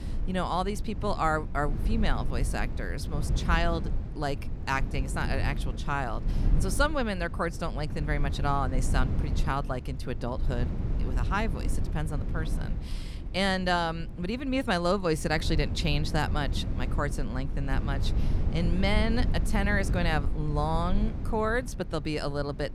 you know, all these people are, are female voice actors, most childlike acting. It's not an actual child. And so some women their chords don't lengthen very much at all and they sound pretty childlike into adulthood with a high voice, it depends on the person. And um but even me with my low voice, it actually didn't change that much. My chords didn't lengthen that much. In men, a tenor is going to have long chords, but they'll be a little bit